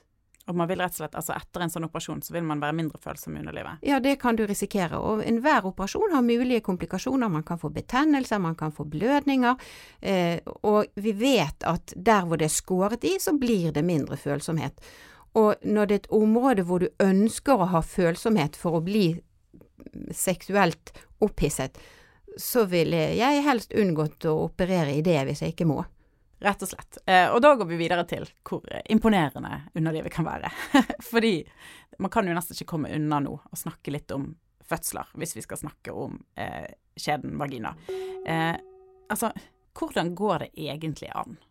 Og man vil rett og slett, altså etter en sånn operasjon, så vil man være mindre følsom i underlivet? Ja, det kan du risikere. Og enhver operasjon har mulige komplikasjoner. Man kan få betennelser, man kan få blødninger. Eh, og vi vet at der hvor det er skåret i, så blir det mindre følsomhet. Og når det er et område hvor du ønsker å ha følsomhet for å bli seksuelt opphisset så ville jeg helst unngått å operere i det hvis jeg ikke må. Rett og slett. Og da går vi videre til hvor imponerende underlivet kan være. Fordi man kan jo nesten ikke komme unna nå og snakke litt om fødsler hvis vi skal snakke om kjeden, vagina. Altså, hvordan går det egentlig an?